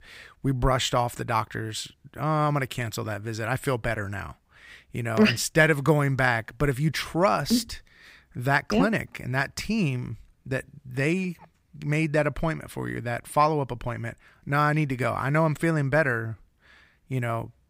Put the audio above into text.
we brushed off the doctors, oh, I'm gonna cancel that visit, I feel better now, you know instead of going back, but if you trust that clinic and that team that they made that appointment for you that follow-up appointment no i need to go i know i'm feeling better you know